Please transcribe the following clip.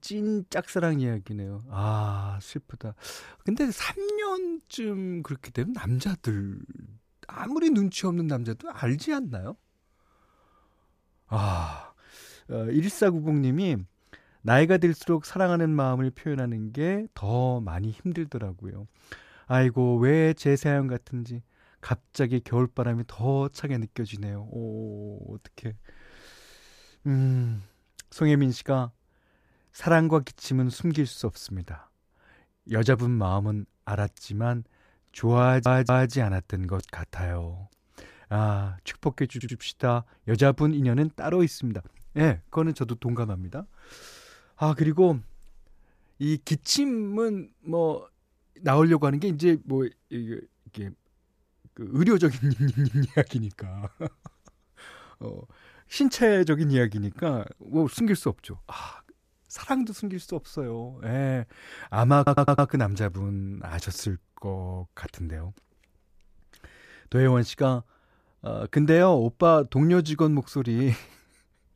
이야기네요. 아, 슬프다. 근데 3년쯤 그렇게 되면 남자들, 아무리 눈치 없는 남자도 알지 않나요? 아, 어, 1490님이 나이가 들수록 사랑하는 마음을 표현하는 게더 많이 힘들더라구요. 아이고 왜제사연 같은지 갑자기 겨울 바람이 더 차게 느껴지네요. 오 어떻게 음. 송혜민 씨가 사랑과 기침은 숨길 수 없습니다. 여자분 마음은 알았지만 좋아하지 않았던 것 같아요. 아, 축복해 줍시다. 여자분 인연은 따로 있습니다. 예, 네, 거는 저도 동감합니다. 아, 그리고 이 기침은 뭐 나올려고 하는 게, 이제, 뭐, 이게, 이그 의료적인 이야기니까. 어, 신체적인 이야기니까, 뭐, 숨길 수 없죠. 아, 사랑도 숨길 수 없어요. 예. 아마 그 남자분 아셨을 것 같은데요. 도혜원 씨가, 어, 근데요, 오빠 동료 직원 목소리.